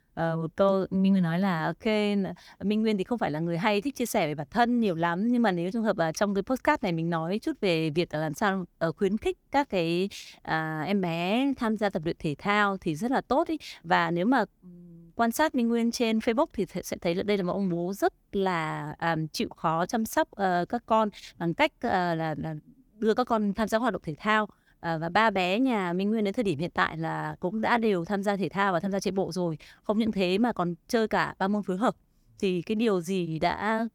uh, một câu Minh Nguyên nói là OK Minh Nguyên thì không phải là người hay thích chia sẻ về bản thân nhiều lắm nhưng mà nếu trường hợp ở uh, trong cái postcard này mình nói chút về việc là làm sao uh, khuyến khích các cái uh, em bé tham gia tập luyện thể thao thì rất là tốt ấy. và nếu mà quan sát minh nguyên trên facebook thì sẽ thấy là đây là một ông bố rất là um, chịu khó chăm sóc uh, các con bằng cách uh, là, là đưa các con tham gia hoạt động thể thao uh, và ba bé nhà minh nguyên đến thời điểm hiện tại là cũng đã đều tham gia thể thao và tham gia chế bộ rồi không những thế mà còn chơi cả ba môn phối hợp thì cái điều gì đã